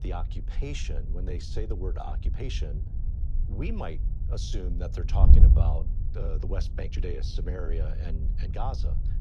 occupation, when they say the word occupation, we might assume that they're talking about uh, the West Bank, Judea, Samaria, and and Gaza.